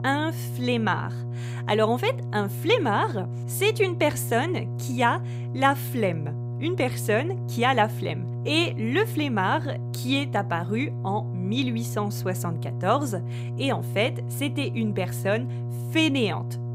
Un flemmard. Alors en fait, un flemmard, c'est une personne qui a la flemme une personne qui a la flemme et le flemmard, qui est apparu en 1874 et en fait c'était une personne fainéante